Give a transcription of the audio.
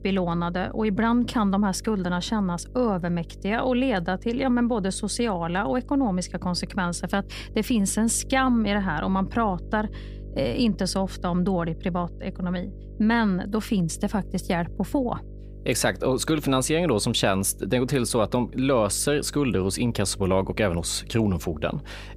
belånade och ibland kan de här skulderna kännas övermäktiga och leda till ja men både sociala och ekonomiska konsekvenser. För att Det finns en skam i det här och man pratar eh, inte så ofta om dålig privatekonomi, men då finns det faktiskt hjälp att få. Exakt, och skuldfinansiering då som tjänst, den går till så att de löser skulder hos inkassobolag och även hos Kronofogden.